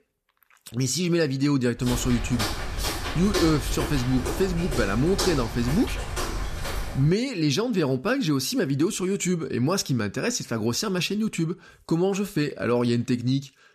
Mais si je mets la vidéo directement sur YouTube. You, euh, sur Facebook. Facebook va la montrer dans Facebook, mais les gens ne verront pas que j'ai aussi ma vidéo sur YouTube. Et moi, ce qui m'intéresse, c'est de faire grossir ma chaîne YouTube. Comment je fais Alors, il y a une technique